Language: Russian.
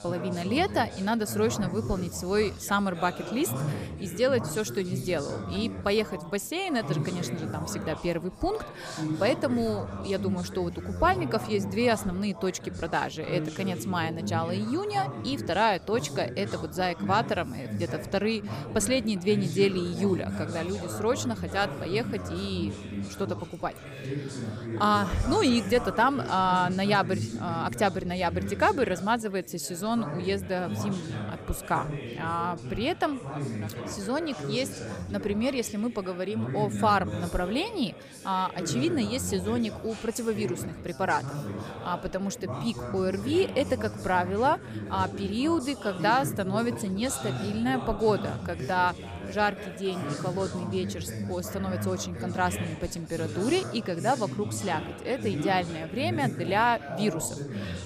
лета, и надо срочно выполнить свой summer bucket list и сделать все, что не сделал. И поехать в бассейн, это же, конечно же, там всегда первый пункт. Поэтому я думаю, что вот у купальников есть две основные точки продажи. Это конец мая, начало июня. И вторая точка, это вот за экватором, и где-то вторые, последние две недели июля, когда люди срочно хотят поехать и что-то покупать. ну и где-то там ноябрь, октябрь, ноябрь, декабрь размазывается сезон уезда в зимние отпуска, при этом Сезонник есть, например, если мы поговорим о фарм направлении, очевидно, есть сезонник у противовирусных препаратов, потому что пик ОРВИ это, как правило, периоды, когда становится нестабильная погода, когда жаркий день и холодный вечер становятся очень контрастными по температуре и когда вокруг слякоть. Это идеальное время для вирусов.